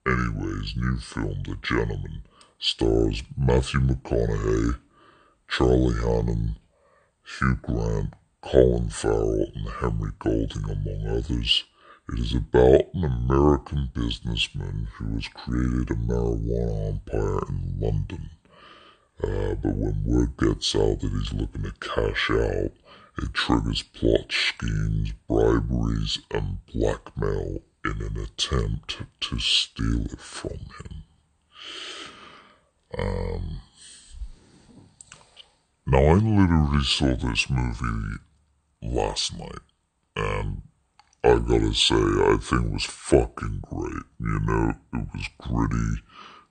anyways new film the gentleman stars matthew mcconaughey charlie hanham hugh grant colin farrell and henry golding among others it is about an american businessman who has created a marijuana empire in london uh, but when word gets out that he's looking to cash out, it triggers plot schemes, briberies, and blackmail in an attempt to steal it from him. Um, now, I literally saw this movie last night, and I gotta say, I think it was fucking great. You know, it was gritty,